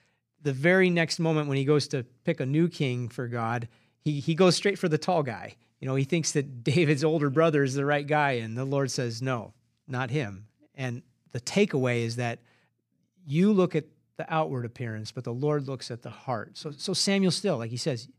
the very next moment when he goes to pick a new king for god he, he goes straight for the tall guy you know, he thinks that David's older brother is the right guy, and the Lord says, no, not him. And the takeaway is that you look at the outward appearance, but the Lord looks at the heart. So, so Samuel, still, like he says,